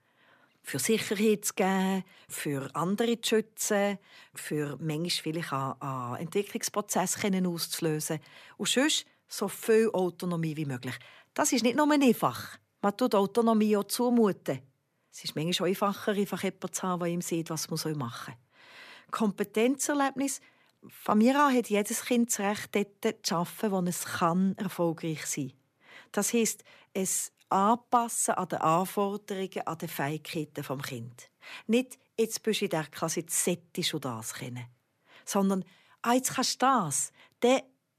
Für Sicherheit zu geben, für andere zu schützen, für manchmal vielleicht einen Entwicklungsprozess auszulösen. Und sonst so viel Autonomie wie möglich. Das ist nicht nur einfach. Fach. Man tut Autonomie auch zumuten. Es ist manchmal auch einfacher, einfach jemanden zu haben, der ihm sieht, was er machen muss. Kompetenzerlebnis. Von mir an hat jedes Kind das Recht, dort zu arbeiten, wo es kann erfolgreich sein kann. Das heisst, es anpassen an den Anforderungen, an den Fähigkeiten vom Kind. Nicht, jetzt bist du in der Klasse, jetzt schon das können. Sondern, ah, jetzt kannst du das. Dann